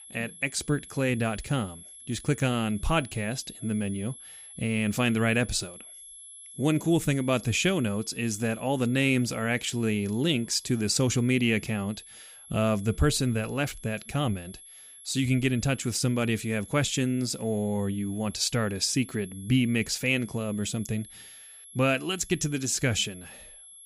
at expertclay.com. Just click on podcast in the menu and find the right episode. One cool thing about the show notes is that all the names are actually links to the social media account. Of the person that left that comment. So you can get in touch with somebody if you have questions or you want to start a secret B Mix fan club or something. But let's get to the discussion.